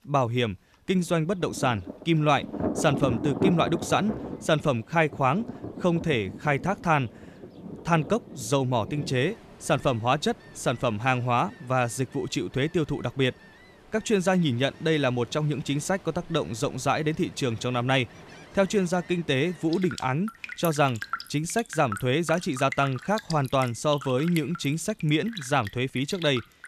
bảo hiểm, kinh doanh bất động sản, kim loại, sản phẩm từ kim loại đúc sẵn, sản phẩm khai khoáng, không thể khai thác than, than cốc, dầu mỏ tinh chế, sản phẩm hóa chất, sản phẩm hàng hóa và dịch vụ chịu thuế tiêu thụ đặc biệt. Các chuyên gia nhìn nhận đây là một trong những chính sách có tác động rộng rãi đến thị trường trong năm nay. Theo chuyên gia kinh tế Vũ Đình Ánh cho rằng chính sách giảm thuế giá trị gia tăng khác hoàn toàn so với những chính sách miễn giảm thuế phí trước đây.